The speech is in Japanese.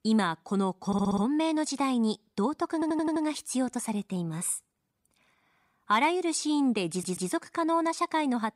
今、この混迷の時代に道徳が必要とされています。あらゆるシーンで持続可能な社会の発